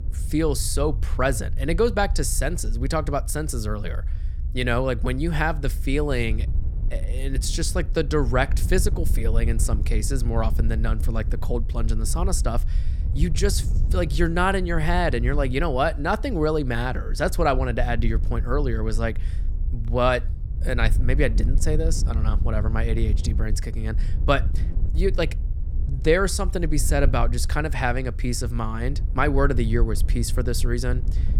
feel so present and it goes back to senses we talked about senses earlier you know like when you have the feeling and it's just like the direct physical feeling in some cases more often than none for like the cold plunge in the sauna stuff you just feel like you're not in your head and you're like you know what nothing really matters that's what i wanted to add to your point earlier was like what and i maybe i didn't say this i don't know whatever my adhd brain's kicking in but you like there's something to be said about just kind of having a peace of mind my word of the year was peace for this reason